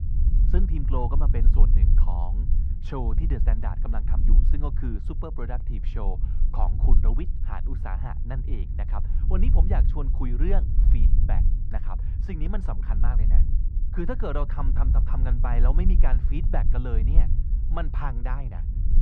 ซึ่งทีม Glow ก็มาเป็นส่วนหนึ่งของโชว์ที่ The Standard กำลังทำอยู่ซึ่งก็คือ Super Productive Show ของคุณรวิทยหาดอุตสาหะนั่นเองนะครับวันนี้ผมอยากชวนคุยเรื่อง Feedback นะครับสิ่งนี้มันสาคัญมากเลยนะคือถ้าเกิดเราทำทำทำทำกันไปแล้วไม่มีการฟีดแบ็กกันเลยเนี่ยมันพังได้นะ